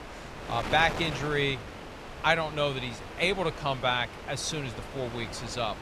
back injury. I don't know that he's able to come back as soon as the four weeks is up,